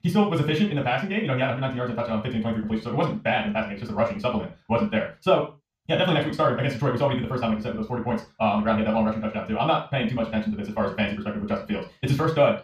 he still was efficient in the passing game. You know, he had 119 yards and a touchdown, on 15 and 23 completion. So it wasn't bad in the passing game. It's just a rushing supplement wasn't there. So, yeah, definitely next week's start against Detroit. We saw what he did the first time, like you said, with those 40 points uh, on the ground. He had that long rushing touchdown, too. I'm not paying too much attention to this as far as a fantasy perspective with Justin Fields. It's his first dud